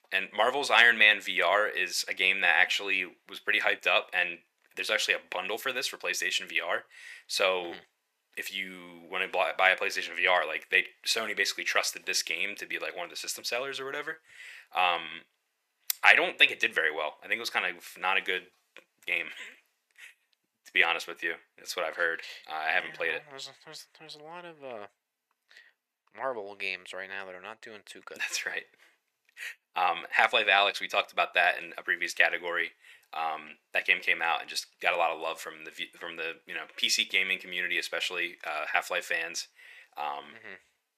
And Marvel's Iron Man VR is a game that actually was pretty hyped up. And there's actually a bundle for this for PlayStation VR. So mm-hmm. if you want to buy, buy a PlayStation VR, like they Sony basically trusted this game to be like one of the system sellers or whatever. Um, I don't think it did very well. I think it was kind of not a good. Game, to be honest with you, that's what I've heard. Uh, I haven't yeah, played it. There's, there's, there's a lot of uh, marble games right now that are not doing too good. That's right. Um, Half Life Alex, we talked about that in a previous category. Um, that game came out and just got a lot of love from the from the you know PC gaming community, especially uh, Half Life fans. Um,